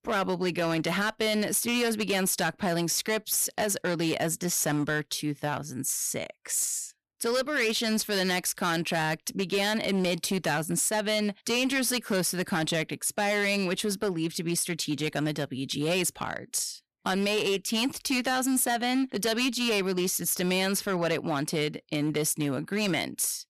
probably going to happen, studios began stockpiling scripts as early as December 2006 deliberations for the next contract began in mid-2007, dangerously close to the contract expiring, which was believed to be strategic on the WGA's part. On May 18, 2007, the WGA released its demands for what it wanted in this new agreement.